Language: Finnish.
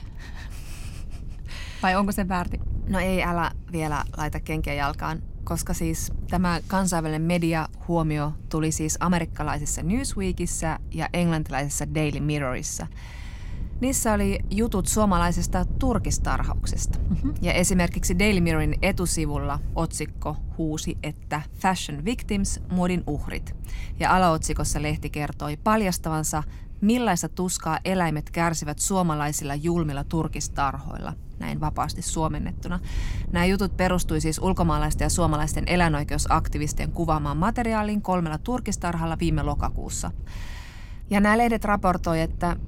Vai onko se väärti? No ei, älä vielä laita kenkiä jalkaan, koska siis tämä kansainvälinen media huomio tuli siis amerikkalaisessa Newsweekissä ja englantilaisessa Daily Mirrorissa. Niissä oli jutut suomalaisesta turkistarhauksesta. Mm-hmm. Ja esimerkiksi Daily Mirrorin etusivulla otsikko huusi, että fashion victims muodin uhrit. Ja alaotsikossa lehti kertoi paljastavansa, millaista tuskaa eläimet kärsivät suomalaisilla julmilla turkistarhoilla. Näin vapaasti suomennettuna. Nämä jutut perustui siis ulkomaalaisten ja suomalaisten eläinoikeusaktivistien kuvaamaan materiaaliin kolmella turkistarhalla viime lokakuussa. Ja nämä lehdet raportoivat, että